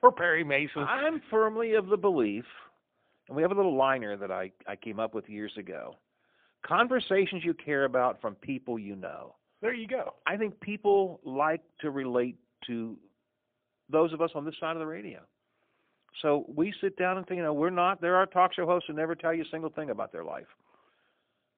or Perry Mason. I'm firmly of the belief and we have a little liner that I, I came up with years ago. Conversations you care about from people you know. There you go. I think people like to relate to those of us on this side of the radio. So we sit down and think you know we're not there are talk show hosts who never tell you a single thing about their life.